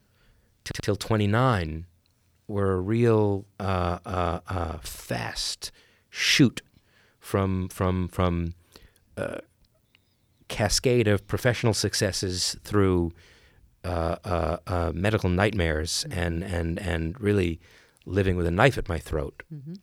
till 29 were a real uh, uh, uh, fast shoot from a from, from, uh, cascade of professional successes through uh, uh, uh, medical nightmares mm-hmm. and and and really living with a knife at my throat